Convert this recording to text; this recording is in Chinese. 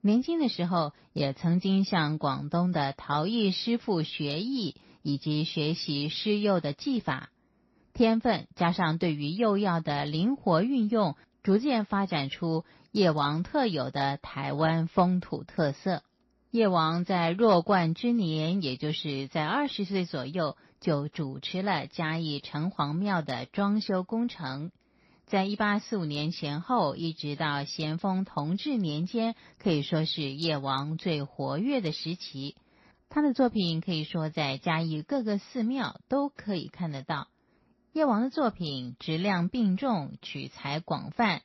年轻的时候也曾经向广东的陶艺师傅学艺，以及学习施釉的技法。天分加上对于釉药的灵活运用，逐渐发展出叶王特有的台湾风土特色。叶王在弱冠之年，也就是在二十岁左右，就主持了嘉义城隍庙的装修工程。在一八四五年前后，一直到咸丰同治年间，可以说是叶王最活跃的时期。他的作品可以说在嘉义各个寺庙都可以看得到。叶王的作品质量并重，取材广泛